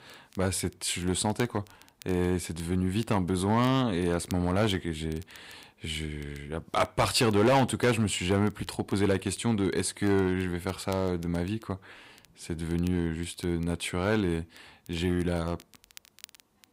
bah, c'est, je le sentais, quoi. Et c'est devenu vite un besoin. Et à ce moment-là, j'ai, j'ai, j'ai à partir de là, en tout cas, je me suis jamais plus trop posé la question de est-ce que je vais faire ça de ma vie, quoi. C'est devenu juste naturel et j'ai eu la,